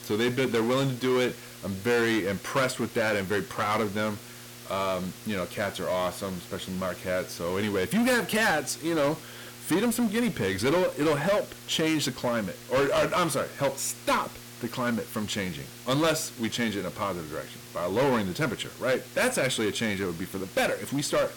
so they've been, they're willing to do it. I'm very impressed with that and very proud of them. Um, you know, cats are awesome, especially my cats, So anyway, if you have cats, you know, feed them some guinea pigs. It'll it'll help change the climate, or, or I'm sorry, help stop the climate from changing, unless we change it in a positive direction by lowering the temperature. Right, that's actually a change that would be for the better if we start